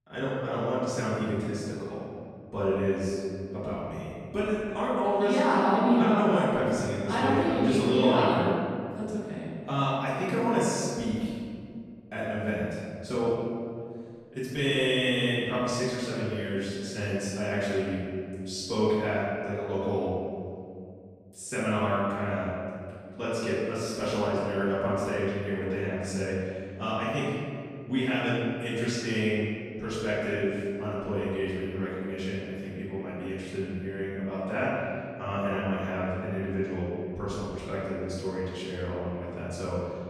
i don't i don't want to sound egotistical but it is about me but it, aren't all yeah the, i all, mean i don't yeah. know why i'm prefacing it this I way don't think i'm you just need a little th- yeah. awkward that's okay uh i think i want to speak at an event so yeah. it's been probably six or seven years since i actually spoke at like a local seminar kind of let's get a specialized nerd up on stage and hear what they have to say uh, i think we have an interesting perspective on employee engagement and recognition i think people might be interested in hearing about that uh, and i might have an individual personal perspective and story to share along with that so